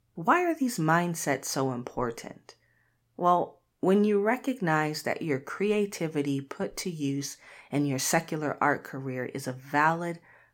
Why are these mindsets so important? Well, when you recognize that your creativity put to use in your secular art career is a valid,